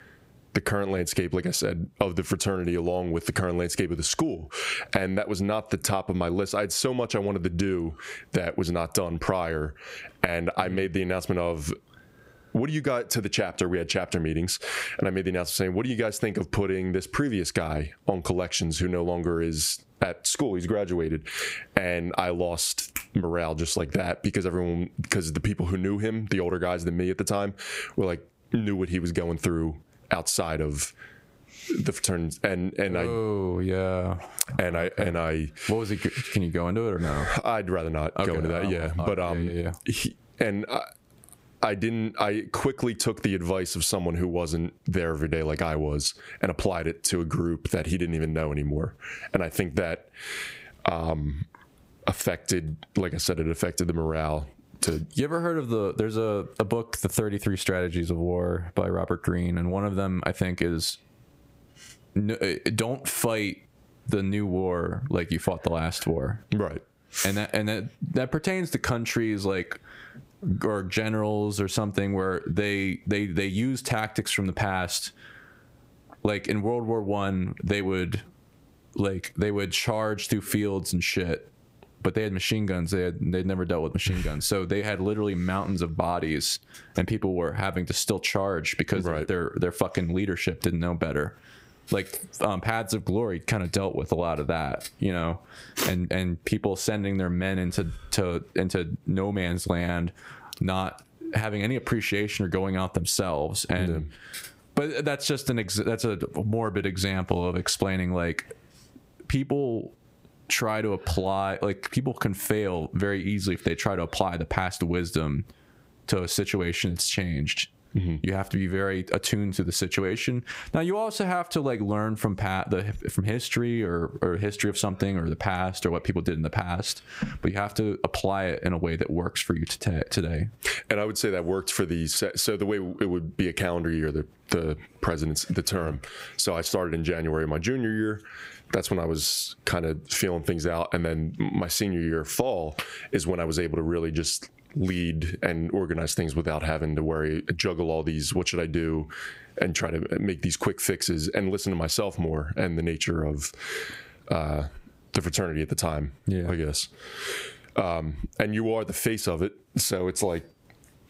the current landscape. Like I said, of the fraternity along with the current landscape of the school, and that was not the top of my list. I had so much I wanted to do that was not done prior. And I made the announcement of, what do you got to the chapter? We had chapter meetings, and I made the announcement saying, what do you guys think of putting this previous guy on collections who no longer is at school? He's graduated. And I lost morale just like that because everyone, because the people who knew him, the older guys than me at the time, were like, knew what he was going through outside of the fraternity. And, and Whoa, I, oh, yeah and i okay. and i what was it can you go into it or no i'd rather not okay, go into no, that no, yeah okay, but um yeah, yeah. He, and I, I didn't i quickly took the advice of someone who wasn't there every day like i was and applied it to a group that he didn't even know anymore and i think that um affected like i said it affected the morale to you ever heard of the there's a, a book the 33 strategies of war by robert green and one of them i think is n- don't fight the new war, like you fought the last war, right? And that and that, that pertains to countries, like or generals or something, where they they they use tactics from the past. Like in World War One, they would, like they would charge through fields and shit, but they had machine guns. They had they'd never dealt with machine guns, so they had literally mountains of bodies, and people were having to still charge because right. their their fucking leadership didn't know better, like. Um, pads of glory kind of dealt with a lot of that, you know and and people sending their men into to into no man's land, not having any appreciation or going out themselves. and mm-hmm. but that's just an ex- that's a morbid example of explaining like people try to apply like people can fail very easily if they try to apply the past wisdom to a situation that's changed. Mm-hmm. You have to be very attuned to the situation. Now you also have to like learn from pat the from history or or history of something or the past or what people did in the past. But you have to apply it in a way that works for you to t- today And I would say that worked for the set so the way it would be a calendar year, the the president's the term. So I started in January of my junior year. That's when I was kind of feeling things out. And then my senior year, fall, is when I was able to really just lead and organize things without having to worry juggle all these what should I do and try to make these quick fixes and listen to myself more and the nature of uh the fraternity at the time. Yeah. I guess. Um and you are the face of it. So it's like